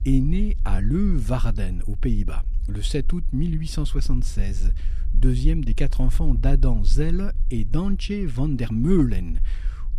est née à Leuwarden, aux Pays-Bas, le 7 août 1876, deuxième des quatre enfants d'Adam Zell et d'Anche van der Meulen.